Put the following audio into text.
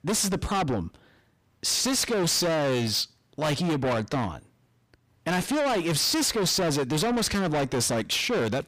this is the problem. Cisco says like Eobard Thon. And I feel like if Cisco says it, there's almost kind of like this like, sure, that